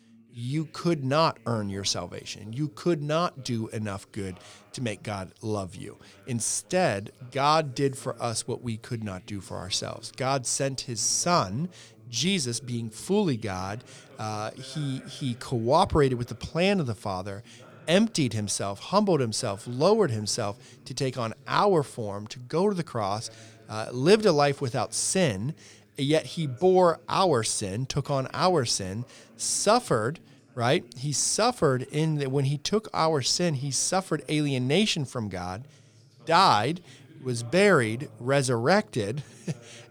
you could not earn your salvation. You could not do enough good to make God love you. Instead, God did for us what we could not do for ourselves. God sent his Son, Jesus being fully God. Uh, he, he cooperated with the plan of the Father, emptied himself, humbled himself, lowered himself to take on our form, to go to the cross, uh, lived a life without sin. Yet he bore our sin, took on our sin, suffered, right? He suffered in that when he took our sin, he suffered alienation from God, died, was buried, resurrected,